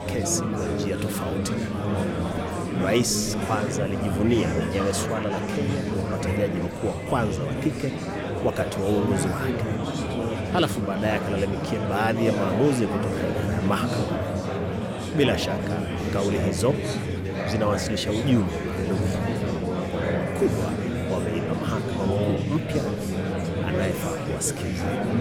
kesi kwa njia tofauti rais kwanza alijivunia mwenyewe swala la kenya kumpata jaji mkuu wa kwanza wa kike wakati wa uongozi wake halafu baadaye akalalamikia baadhi ya maamuzi kutoka idara ya maakama bila shaka kauli hizo zinawasilisha ujumbe maalum kwamba wakubwa wameipa mahakama mkuu mpya anayefaa kuwasikiza